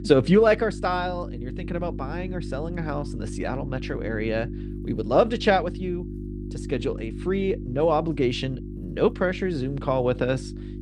so if you like our style and you're thinking about buying or selling a house in the seattle metro area we would love to chat with you to schedule a free no obligation no pressure zoom call with us